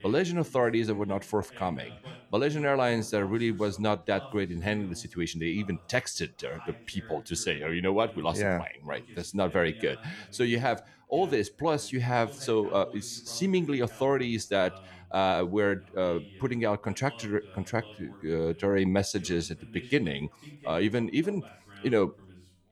Malaysian authorities that were not forthcoming, Malaysian Airlines that really was not that great in handling the situation, they even texted the people to say, oh, you know what? We lost yeah. the plane, right? That's not very good. So you have all this. Plus, you have so uh, it's seemingly authorities that uh, were uh, putting out contractory contract- uh, messages at the beginning, uh, even, even, you know,